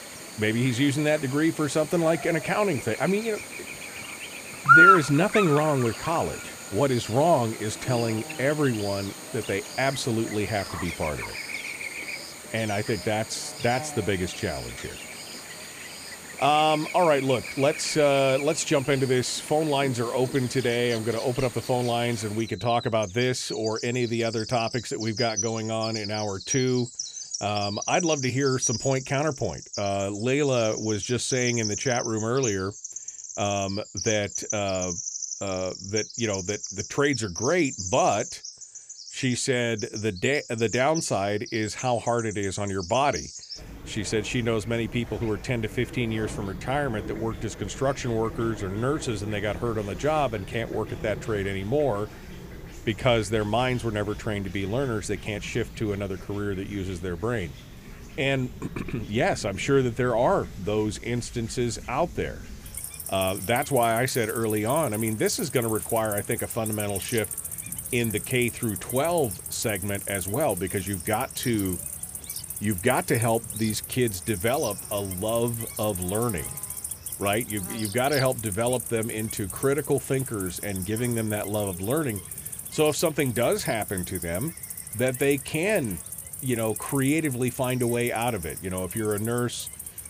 maybe he's using that degree for something like an accounting thing. I mean, you know there is nothing wrong with college. What is wrong is telling everyone that they absolutely have to be part of it. And I think that's that's the biggest challenge here. Um, all right. Look, let's uh, let's jump into this. Phone lines are open today. I'm going to open up the phone lines, and we can talk about this or any of the other topics that we've got going on in hour two. Um, I'd love to hear some point counterpoint. Uh, Layla was just saying in the chat room earlier um, that uh, uh, that you know that the trades are great, but she said the da- the downside is how hard it is on your body. She said she knows many people who are 10 to 15 years from retirement that worked as construction workers or nurses and they got hurt on the job and can't work at that trade anymore because their minds were never trained to be learners. They can't shift to another career that uses their brain. And yes, I'm sure that there are those instances out there. Uh, that's why I said early on, I mean, this is going to require, I think, a fundamental shift in the K through 12 segment as well because you've got to you've got to help these kids develop a love of learning right you you've got to help develop them into critical thinkers and giving them that love of learning so if something does happen to them that they can you know creatively find a way out of it you know if you're a nurse